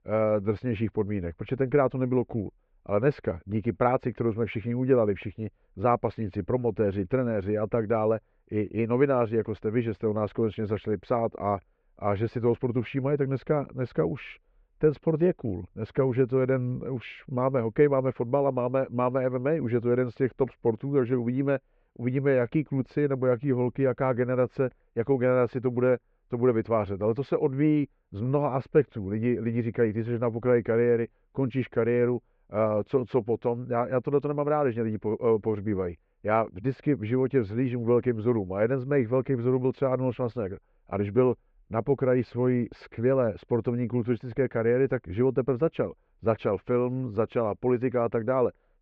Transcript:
drsnějších podmínek. Protože tenkrát to nebylo cool. Ale dneska, díky práci, kterou jsme všichni udělali, všichni zápasníci, promotéři, trenéři a tak dále, i, i novináři, jako jste vy, že jste u nás konečně začali psát a, a, že si toho sportu všímají, tak dneska, dneska, už ten sport je cool. Dneska už je to jeden, už máme hokej, máme fotbal a máme, máme MMA, už je to jeden z těch top sportů, takže uvidíme, uvidíme jaký kluci nebo jaký holky, jaká generace, jakou generaci to bude, to bude vytvářet. Ale to se odvíjí z mnoha aspektů. Lidi, lidi říkají, ty jsi na pokraji kariéry, končíš kariéru, Uh, co, co, potom? Já, já to, to nemám rád, že mě lidi po, uh, Já Já vždycky v životě vzlížím k velkým vzorům. A jeden z mých velkých vzorů byl třeba Arnold Schwarzenegger. A když byl na pokraji svojí skvělé sportovní kulturistické kariéry, tak život teprve začal. Začal film, začala politika a tak dále.